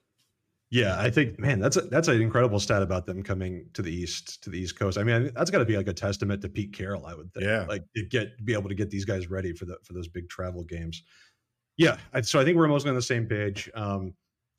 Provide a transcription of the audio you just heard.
yeah, I think, man, that's a, that's an incredible stat about them coming to the east to the east coast. I mean, that's got to be like a testament to Pete Carroll, I would think. Yeah, like it get be able to get these guys ready for the for those big travel games. Yeah, I, so I think we're mostly on the same page. Um,